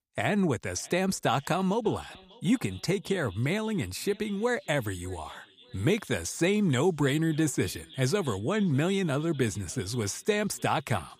and with the Stamps.com mobile app. You can take care of mailing and shipping wherever you are. Make the same no brainer decision as over 1 million other businesses with Stamps.com.